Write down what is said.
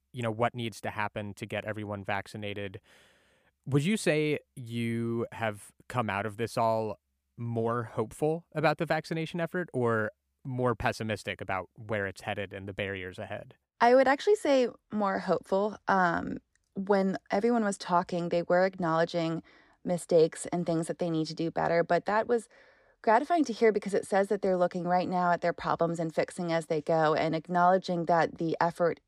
you know what needs to happen to get everyone vaccinated. Would you say you have come out of this all more hopeful about the vaccination effort or more pessimistic about where it's headed and the barriers ahead? I would actually say more hopeful. Um when everyone was talking they were acknowledging mistakes and things that they need to do better but that was gratifying to hear because it says that they're looking right now at their problems and fixing as they go and acknowledging that the effort